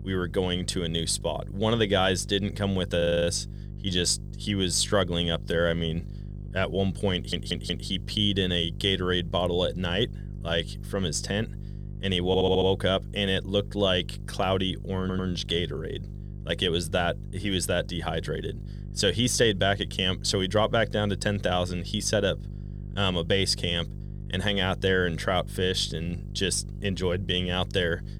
we were going to a new spot. One of the guys didn't come with us. He just, he was struggling up there. I mean, at one point he peed in a Gatorade bottle at night, like from his tent, and he woke up and it looked like cloudy orange Gatorade. Like it was that he was that dehydrated. So he stayed back at camp. So we dropped back down to ten thousand. He set up um, a base camp and hung out there and trout fished and just enjoyed being out there.